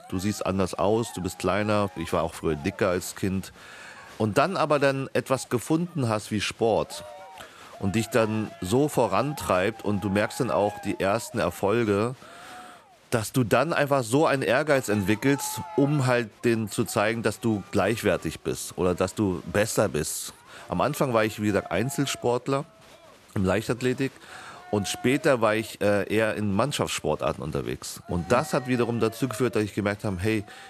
Du siehst anders aus, du bist kleiner, ich war auch früher dicker als Kind. Und dann aber dann etwas gefunden hast wie Sport und dich dann so vorantreibt und du merkst dann auch die ersten Erfolge dass du dann einfach so einen Ehrgeiz entwickelst, um halt den zu zeigen, dass du gleichwertig bist oder dass du besser bist. Am Anfang war ich wieder Einzelsportler im Leichtathletik und später war ich eher in Mannschaftssportarten unterwegs. Mhm. Und das hat wiederum dazu geführt, dass ich gemerkt habe, hey,